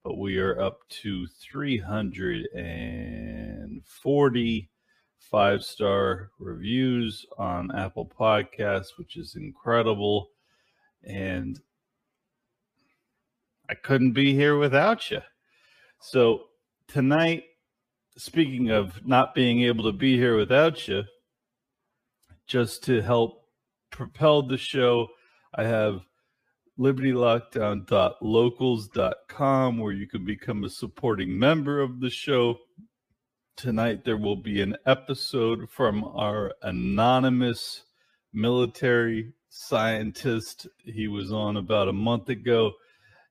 but we are up to 340. Five star reviews on Apple Podcasts, which is incredible. And I couldn't be here without you. So, tonight, speaking of not being able to be here without you, just to help propel the show, I have libertylockdown.locals.com where you can become a supporting member of the show. Tonight, there will be an episode from our anonymous military scientist. He was on about a month ago,